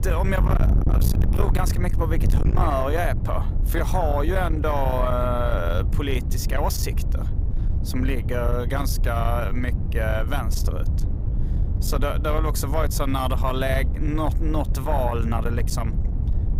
om jag var, alltså det beror ganska mycket på vilket humör jag är på. För jag har ju ändå eh, politiska åsikter som ligger ganska mycket vänsterut. Så det, det har väl också varit så när det har nått något val när det liksom